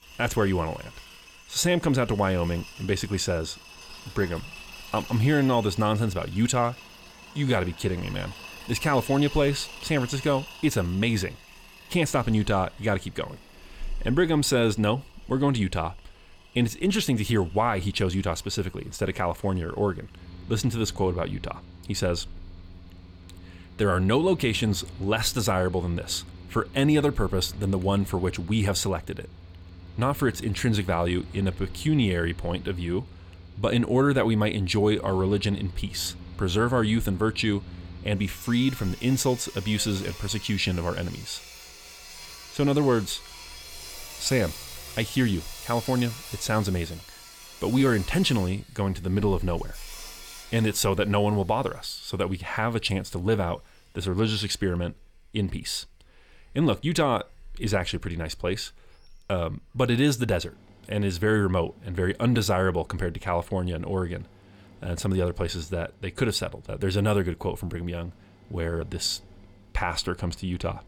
that's where you want to land. So Sam comes out to Wyoming and basically says, Brigham, I'm hearing all this nonsense about Utah. You got to be kidding me, man. This California place, San Francisco, it's amazing. Can't stop in Utah. You got to keep going. And Brigham says, No, we're going to Utah. And it's interesting to hear why he chose Utah specifically instead of California or Oregon. Listen to this quote about Utah. He says, There are no locations less desirable than this for any other purpose than the one for which we have selected it, not for its intrinsic value in a pecuniary point of view, but in order that we might enjoy our religion in peace, preserve our youth and virtue, and be freed from the insults, abuses, and persecution of our enemies. So, in other words, Sam. I hear you. California, it sounds amazing. But we are intentionally going to the middle of nowhere. And it's so that no one will bother us, so that we have a chance to live out this religious experiment in peace. And look, Utah is actually a pretty nice place. Um but it is the desert and is very remote and very undesirable compared to California and Oregon and some of the other places that they could have settled. Uh, there's another good quote from Brigham Young where this pastor comes to Utah